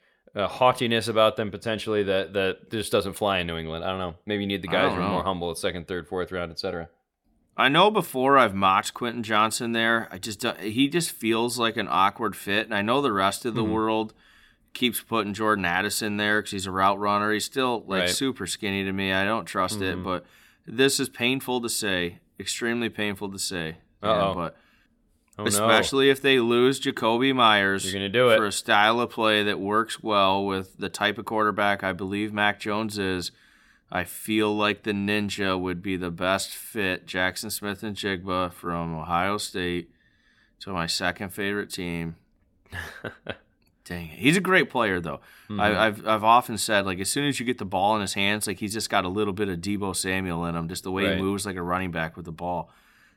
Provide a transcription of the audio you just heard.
Uh, haughtiness about them potentially that that just doesn't fly in New England I don't know maybe you need the guys who are more know. humble at second third fourth round etc I know before I've mocked quentin Johnson there I just don't, he just feels like an awkward fit and I know the rest of the mm-hmm. world keeps putting Jordan Addison there because he's a route runner he's still like right. super skinny to me I don't trust mm-hmm. it but this is painful to say extremely painful to say oh but Oh, especially no. if they lose Jacoby Myers You're gonna do it. for a style of play that works well with the type of quarterback I believe Mac Jones is I feel like the ninja would be the best fit Jackson Smith and jigba from Ohio State to my second favorite team dang he's a great player though've mm-hmm. I've often said like as soon as you get the ball in his hands like he's just got a little bit of Debo Samuel in him just the way right. he moves like a running back with the ball